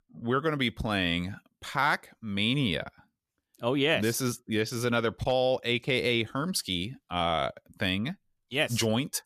we're going to be playing Pac-Mania. Oh yes. This is this is another Paul AKA Hermsky uh thing. Yes. Joint,